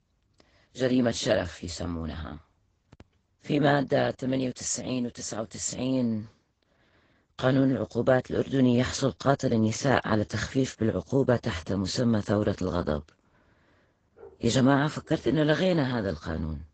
جريمة شرف يسمونها في مادة 98 و 99 قانون العقوبات الاردني يحصل قاتل النساء على تخفيف بالعقوبه تحت مسمى ثوره الغضب يا جماعه فكرت انه لغينا هذا القانون